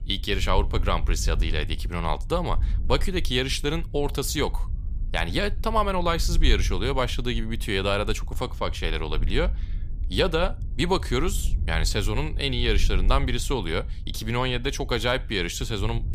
ilk yarış Avrupa Grand Prix'si adıyla 2016'da ama Bakü'deki yarışların ortası yok. Yani ya tamamen olaysız bir yarış oluyor başladığı gibi bitiyor ya da arada çok ufak ufak şeyler olabiliyor. Ya da bir bakıyoruz yani sezonun en iyi yarışlarından birisi oluyor. 2017'de çok acayip bir yarıştı sezonun